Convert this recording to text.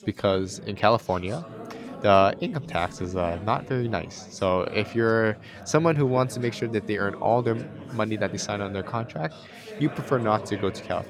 because in California, the income tax is uh, not very nice. So, if you're someone who wants to make sure that they earn all their money that they sign on their contract, you prefer not to go to